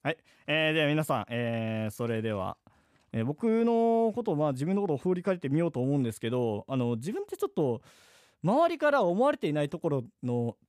。はい、えー、では皆さん、えー、それでは、えー、僕のことを、まあ、自分のことを振り返ってみようと思うんですけどあの、自分ってちょっと周りから思われていないところの